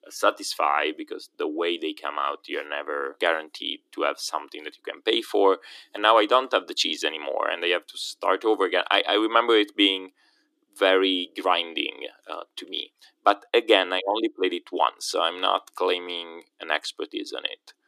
Satisfy because the way they come out, you're never guaranteed to have something that you can pay for. And now I don't have the cheese anymore, and they have to start over again. I, I remember it being very grinding uh, to me, but again, I only played it once, so I'm not claiming an expertise on it.